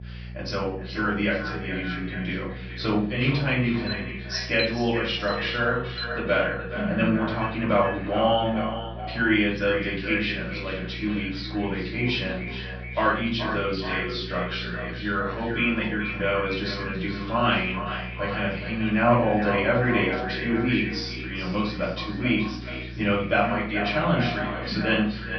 And so here are the activities you can do. So, anytime you can schedule or structure, the better. Mm-hmm. And then when we're talking about long periods of vacation, so like a two week school vacation are each of those days structured. If you're hoping that your kiddo is just going to do fine by kind of hanging out all day every day for 2 weeks or you know most of that 2 weeks, you know, that might be a challenge for you. Mm-hmm. So then